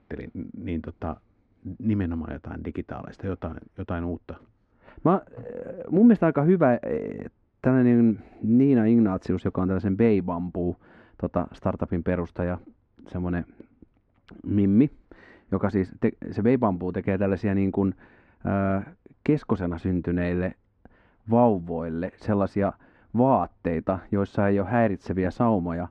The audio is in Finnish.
niin tota, nimenomaan jotain digitaalista, jotain, jotain uutta? Mä, mun mielestä aika hyvä tällainen Niina Ignatius, joka on tällaisen Bamboo, tota startupin perustaja, semmoinen mimmi, joka siis, te- se Baybambu tekee tällaisia niin kuin, äh, keskosena syntyneille vauvoille sellaisia vaatteita, joissa ei ole häiritseviä saumoja.